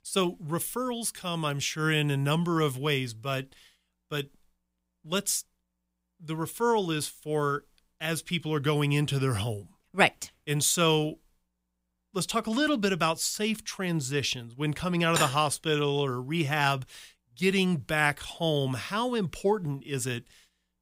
So referrals come I'm sure in a number of ways but but let's the referral is for as people are going into their home. Right. And so Let's talk a little bit about safe transitions when coming out of the hospital or rehab, getting back home. How important is it